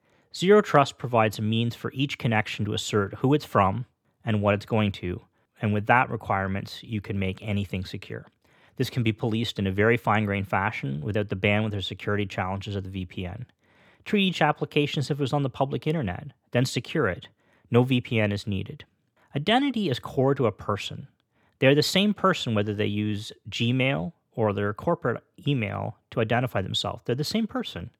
Zero trust provides a means for each connection to assert who it's from and what it's going to, and with that requirements, you can make anything secure. This can be policed in a very fine-grained fashion without the bandwidth or security challenges of the VPN. Treat each application as if it was on the public internet, then secure it. No VPN is needed. Identity is core to a person. They are the same person whether they use Gmail or their corporate email to identify themselves. They are the same person.